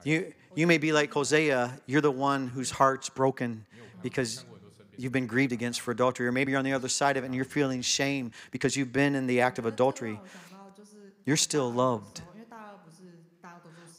you You may be like Hosea, you're the one whose heart's broken because you've been grieved against for adultery, or maybe you're on the other side of it, and you're feeling shame because you've been in the act of adultery. you're still loved.